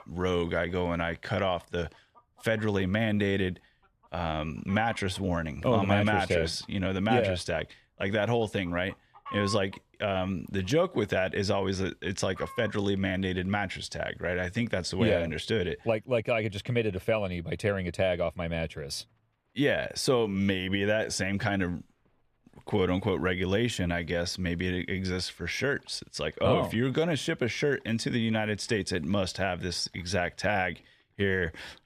rogue i go and i cut off the federally mandated um mattress warning oh, on my mattress, mattress. Tag. you know the mattress yeah. tag like that whole thing right it was like um, the joke with that is always a, it's like a federally mandated mattress tag, right? I think that's the way yeah. I understood it. Like, like I just committed a felony by tearing a tag off my mattress. Yeah, so maybe that same kind of quote unquote regulation, I guess, maybe it exists for shirts. It's like, oh, oh. if you're going to ship a shirt into the United States, it must have this exact tag here.